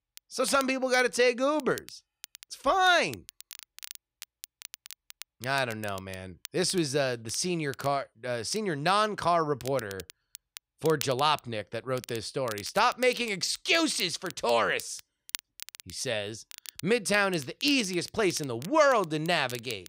So some people got to take Ubers. It's fine i don't know man this was uh, the senior car uh, senior non-car reporter for jalopnik that wrote this story stop making excuses for tourists he says midtown is the easiest place in the world to